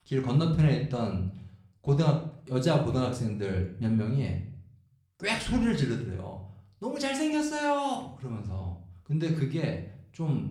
길 건너편에 있던 고등학 여자 고등학생들 몇 명이 꽥 소리를 질러드려요 너무 잘생겼어요 그러면서 근데 그게 좀